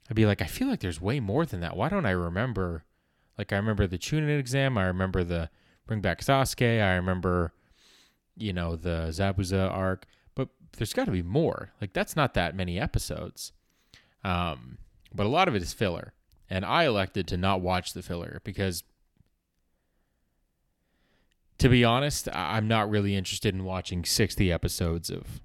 I'd be like, I feel like there's way more than that. Why don't I remember? Like I remember the Chunin Exam, I remember the Bring Back Sasuke, I remember, you know, the Zabuza arc, but there's got to be more. Like that's not that many episodes, Um, but a lot of it is filler and i elected to not watch the filler because to be honest i'm not really interested in watching 60 episodes of